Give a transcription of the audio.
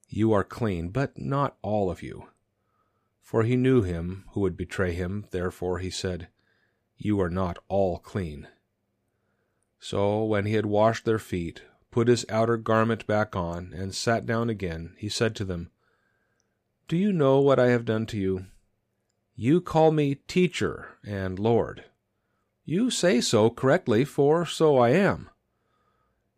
You are clean, but not all of you. For he knew him who would betray him, therefore he said, You are not all clean. So, when he had washed their feet, put his outer garment back on, and sat down again, he said to them, Do you know what I have done to you? You call me teacher and Lord. You say so correctly, for so I am.